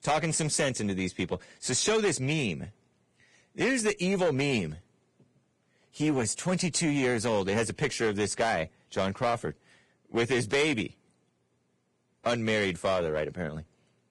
talking some sense into these people. So show this meme. Here's the evil meme. He was 22 years old. It has a picture of this guy, John Crawford, with his baby. Unmarried father, right? Apparently.